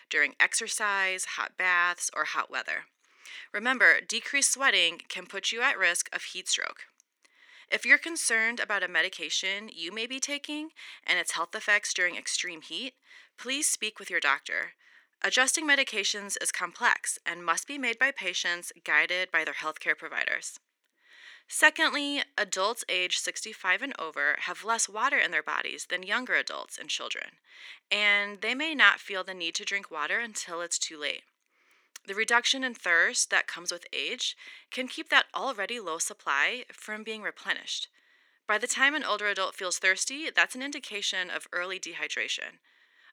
during exercise, hot baths, or hot weather. Remember, decreased sweating can put you at risk of heat stroke. If you're concerned about a medication you may be taking and its health effects during extreme heat, please speak with your doctor. Adjusting medications is complex and must be made by patients guided by their healthcare providers. Secondly, adults aged 65 and over have less water in their bodies than younger adults and children, and they may not feel the need to drink water until it's too late. The reduction in thirst that comes with age can keep that already low supply from being replenished. By the time an older adult feels thirsty, that's an indication of early dehydration.